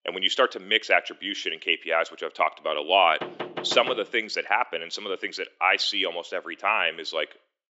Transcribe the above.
And when you start to mix attribution and KPIs which i've talked about a lot some of the things that happen, and some of the things that I see almost every time, is like,